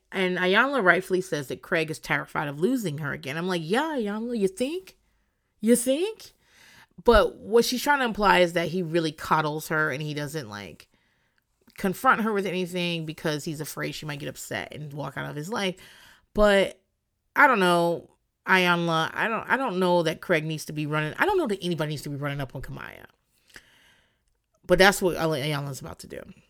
and ayala rightfully says that craig is terrified of losing her again i'm like yeah Ayanla, you think you think but what she's trying to imply is that he really coddles her and he doesn't like confront her with anything because he's afraid she might get upset and walk out of his life but i don't know ayala i don't i don't know that craig needs to be running i don't know that anybody needs to be running up on kamaya but that's what is about to do